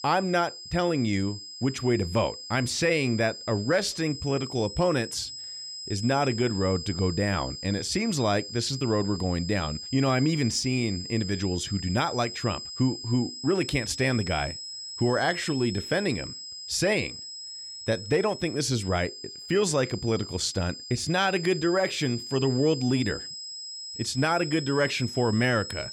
I'm not telling you which way to vote. I'm saying that arresting political opponents is not a good road to go down. And it seems like this is the road we're going down. You know, I'm even seeing individuals who do not like Trump, who, who really can't stand the guy, who are actually defending him, saying that they don't think this is right. It feels like a political stunt. It's not a good direction for the world leader. It's not a good direction for America